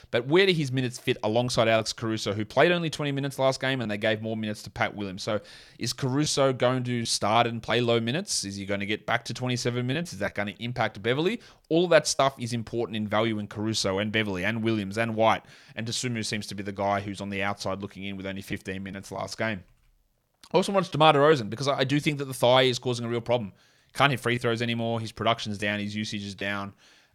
But where do his minutes fit alongside Alex Caruso, who played only twenty minutes last game, and they gave more minutes to Pat Williams? So, is Caruso going to start and play low minutes? Is he going to get back to twenty-seven minutes? Is that going to impact Beverly? All of that stuff is important in valuing Caruso and Beverly and Williams and White and Tsumu seems to be the guy who's on the outside looking in with only fifteen minutes last game. I also want to watch Demar Derozan because I do think that the thigh is causing a real problem. Can't hit free throws anymore. His production's down. His usage is down.